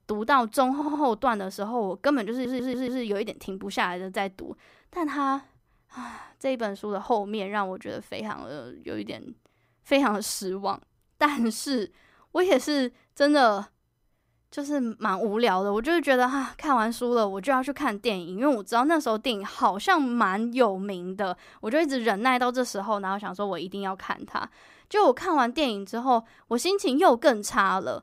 读到中后段的时候，我根本就是有一点停不下来的在读。但他啊，这一本书的后面让我觉得非常的、呃、有一点非常的失望。但是我也是真的。就是蛮无聊的，我就是觉得哈、啊，看完书了，我就要去看电影，因为我知道那时候电影好像蛮有名的，我就一直忍耐到这时候，然后想说，我一定要看它。就我看完电影之后，我心情又更差